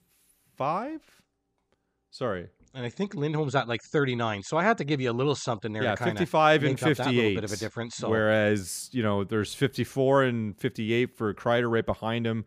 sorry and I think Lindholm's at like 39, so I had to give you a little something there. Yeah, to 55 make and 58. Bit of a difference. So. Whereas you know, there's 54 and 58 for Kreider right behind him.